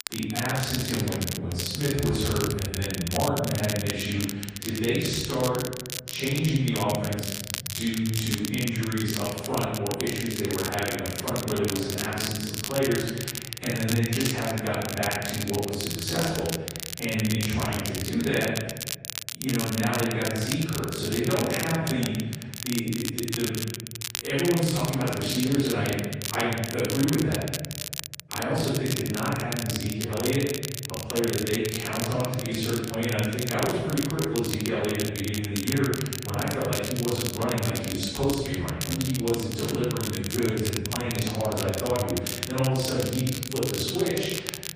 the absence, you know, when when Smith was hurt and then Martin had an issue, did they start changing the offense? Due to injuries up front or issues they were having up front, where there was an absence of players, and then they just haven't gotten back to what was successful. And in trying to do that, you know, now they've got Zeke hurt, so they don't have yeah. the, the the the the. Everyone's talking about the receivers, and I I agree with that. I also think that not having Zeke Elliott. A player that they count on to be a certain way. And I think I was pretty critical of Zeke Elliott at the beginning of the year when I felt like he wasn't running like he was supposed to be running, when mm. he wasn't mm. delivering the goods and playing as hard as I thought he would. Then all of a sudden he flipped a switch